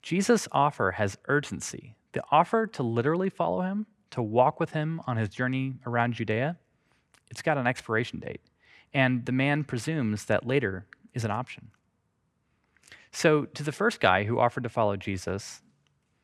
Jesus' offer has urgency. The offer to literally follow him, to walk with him on his journey around Judea, it's got an expiration date. And the man presumes that later is an option. So to the first guy who offered to follow Jesus,